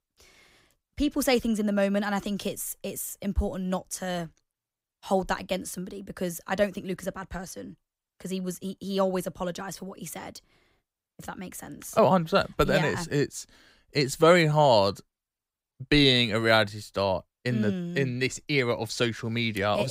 people say things in the moment and I think it's it's important not to hold that against somebody because I don't think Luca's a bad person. Because he was he he always apologised for what he said. If that makes sense. Oh but then it's it's it's very hard being a reality star in the mm. in this era of social media.